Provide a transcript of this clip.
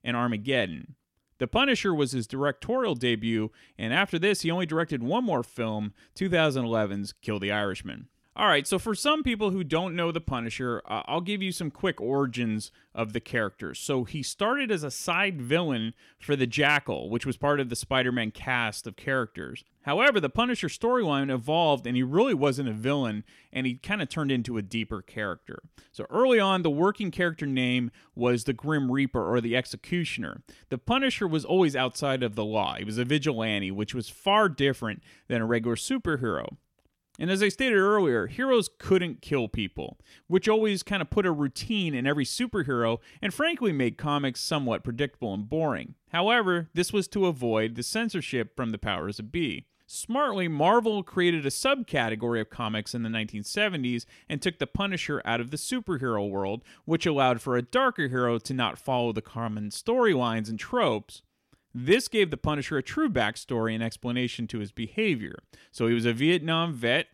and Armageddon. The Punisher was his directorial debut, and after this, he only directed one more film 2011's Kill the Irishman. Alright, so for some people who don't know the Punisher, uh, I'll give you some quick origins of the character. So he started as a side villain for the Jackal, which was part of the Spider Man cast of characters. However, the Punisher storyline evolved and he really wasn't a villain and he kind of turned into a deeper character. So early on, the working character name was the Grim Reaper or the Executioner. The Punisher was always outside of the law, he was a vigilante, which was far different than a regular superhero. And as I stated earlier, heroes couldn't kill people, which always kind of put a routine in every superhero and frankly made comics somewhat predictable and boring. However, this was to avoid the censorship from the powers of B. Smartly, Marvel created a subcategory of comics in the 1970s and took the Punisher out of the superhero world, which allowed for a darker hero to not follow the common storylines and tropes. This gave the Punisher a true backstory and explanation to his behavior. So, he was a Vietnam vet